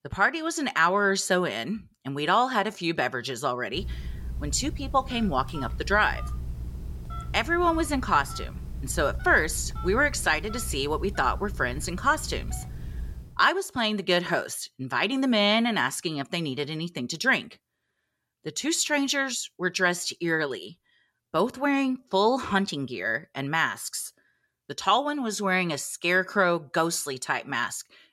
The party was an hour or so in, and we'd all had a few beverages already when two people came walking up the drive. Everyone was in costume, and so at first we were excited to see what we thought were friends in costumes. I was playing the good host, inviting them in and asking if they needed anything to drink. The two strangers were dressed eerily both wearing full hunting gear and masks the tall one was wearing a scarecrow ghostly type mask